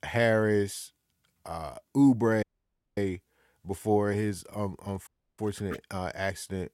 harris, uh, ubrey, before his um, unfortunate uh, accident?